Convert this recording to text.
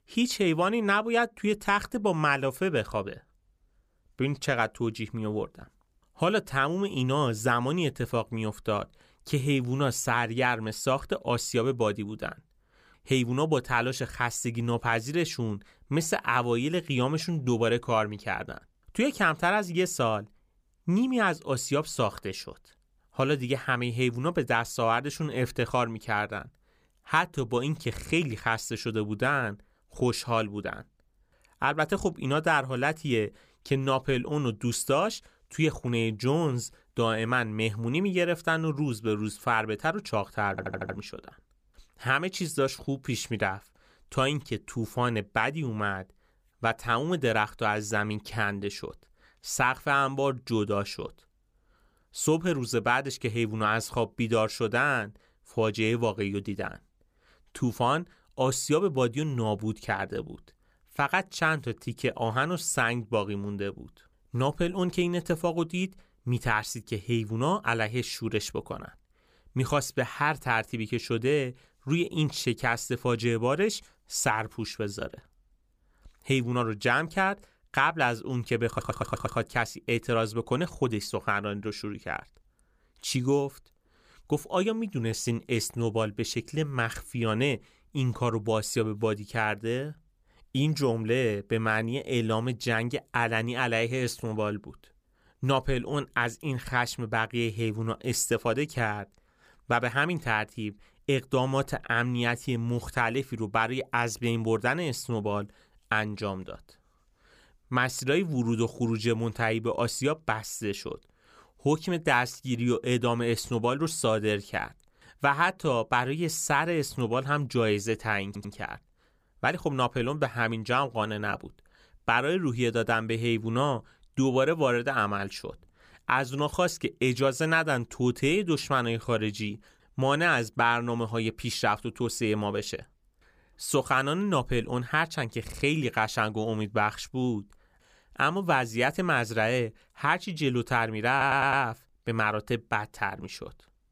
هیچ حیوانی نباید توی تخت با ملافه بخوابه بین چقدر توجیح می آوردن. حالا تموم اینا زمانی اتفاق میافتاد افتاد که حیوانا سرگرم ساخت آسیاب بادی بودند. حیوونا با تلاش خستگی ناپذیرشون مثل اوایل قیامشون دوباره کار میکردن توی کمتر از یه سال نیمی از آسیاب ساخته شد حالا دیگه همه حیوونا به دستاوردشون افتخار میکردند. حتی با اینکه خیلی خسته شده بودن خوشحال بودن البته خب اینا در حالتیه که ناپل اون و دوستاش توی خونه جونز دائما مهمونی می گرفتن و روز به روز فربهتر و چاقتر می شدن. همه چیز داشت خوب پیش میرفت تا اینکه طوفان بدی اومد و تموم درختو از زمین کنده شد سقف انبار جدا شد صبح روز بعدش که حیوانو از خواب بیدار شدن فاجعه واقعی رو دیدن طوفان آسیاب بادی بادیو نابود کرده بود فقط چند تا تیکه آهن و سنگ باقی مونده بود ناپل اون که این اتفاق رو دید میترسید که حیوونا علیه شورش بکنند. میخواست به هر ترتیبی که شده روی این شکست فاجعه بارش سرپوش بذاره حیوونا رو جمع کرد قبل از اون که بخواد کسی اعتراض بکنه خودش سخنرانی رو شروع کرد چی گفت؟ گفت آیا میدونستین اسنوبال به شکل مخفیانه این کار رو آسیا با به بادی کرده این جمله به معنی اعلام جنگ علنی علیه اسنوبال بود ناپل اون از این خشم بقیه حیوان استفاده کرد و به همین ترتیب اقدامات امنیتی مختلفی رو برای از بین بردن اسنوبال انجام داد مسیرهای ورود و خروج منتهی به آسیا بسته شد حکم دستگیری و اعدام اسنوبال رو صادر کرد و حتی برای سر اسنوبال هم جایزه تعیین کرد ولی خب ناپلون به همین جام قانع نبود برای روحیه دادن به حیوانا دوباره وارد عمل شد از اونا خواست که اجازه ندن توطعه دشمنای خارجی مانع از برنامه های پیشرفت و توسعه ما بشه سخنان ناپلئون هرچند که خیلی قشنگ و امیدبخش بود اما وضعیت مزرعه هرچی جلوتر میرفت به مراتب بدتر میشد